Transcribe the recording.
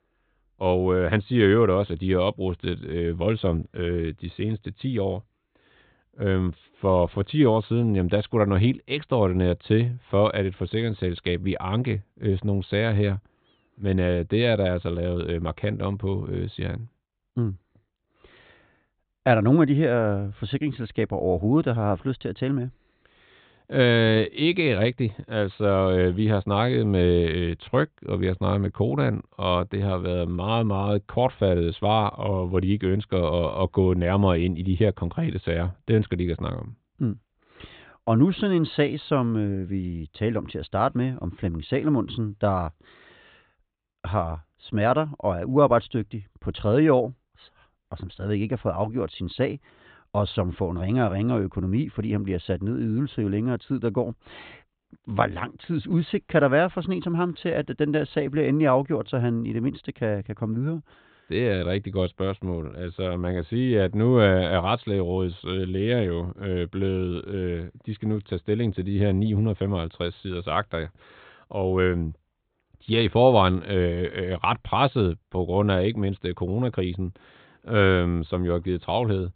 Og øh, han siger i øvrigt også, at de har oprustet øh, voldsomt øh, de seneste 10 år. Øhm, for, for 10 år siden, jamen, der skulle der noget helt ekstraordinært til for, at et forsikringsselskab vi anke øh, sådan nogle sager her. Men øh, det er der altså lavet øh, markant om på, øh, siger han. Mm. Er der nogen af de her forsikringsselskaber overhovedet, der har haft lyst til at tale med Øh, ikke rigtigt. Altså, øh, vi har snakket med øh, Tryk, og vi har snakket med Kodan, og det har været meget, meget kortfattet svar, og hvor de ikke ønsker at, at gå nærmere ind i de her konkrete sager. Det ønsker de ikke at snakke om. Hmm. Og nu sådan en sag, som øh, vi talte om til at starte med, om Flemming Salomonsen, der har smerter og er uarbejdsdygtig på tredje år, og som stadigvæk ikke har fået afgjort sin sag, og som får en ringere og ringere økonomi, fordi han bliver sat ned i ydelse jo længere tid, der går. Hvor lang tids udsigt kan der være for sådan en som ham til, at den der sag bliver endelig afgjort, så han i det mindste kan, kan komme videre? Det er et rigtig godt spørgsmål. Altså man kan sige, at nu er Retslagerådets læger jo øh, blevet, øh, de skal nu tage stilling til de her 955 siders agter. Ja. Og øh, de er i forvejen øh, ret presset på grund af ikke mindst coronakrisen, øh, som jo har givet travlhed.